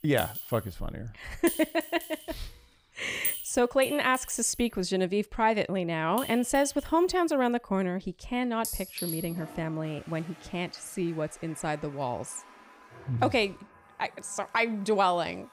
Yeah, fuck is funnier. so Clayton asks to speak with Genevieve privately now, and says, "With hometowns around the corner, he cannot picture meeting her family when he can't see what's inside the walls." Mm-hmm. Okay, I, so I'm dwelling,